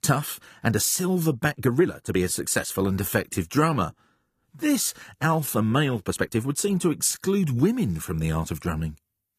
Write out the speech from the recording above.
Tough and a silverback gorilla to be a successful and effective drummer. This alpha male perspective would seem to exclude women from the art of drumming.